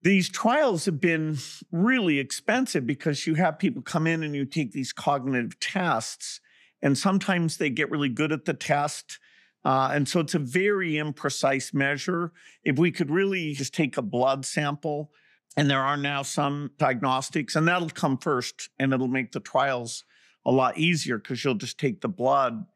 these trials have been really expensive because you have people come in and you take these cognitive tests and sometimes they get really good at the test uh, and so it's a very imprecise measure if we could really just take a blood sample and there are now some diagnostics and that'll come first and it'll make the trials a lot easier because you'll just take the blood